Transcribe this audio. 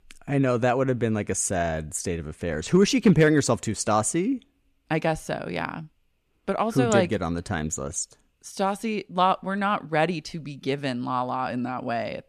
I know that would have been like a sad state of affairs. Who is she comparing herself to? Stasi? I guess so, yeah. But also, I did like, get on the Times list. Stassi, la, we're not ready to be given la la in that way at